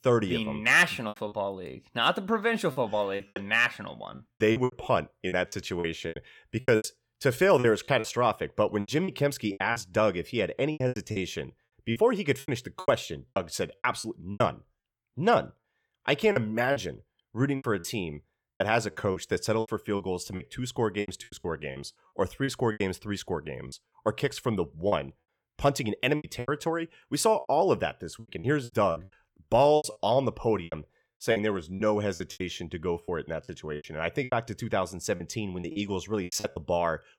30 the of them. National Football League. Not the Provincial Football League, the National One. They would punt in that situation because to fail there is catastrophic but when jimmy kemsky asked doug if he had any hesitation before he could finish the question doug said absolute none none i can't imagine rooting for a team that has a coach that settles for field goals to make two score games two score games or three score games three score games or kicks from the one punting in enemy territory we saw all of that this week and here's doug balls on the podium Saying there was no hesitation to go for it in that situation. And I think back to 2017 when the Eagles really set the bar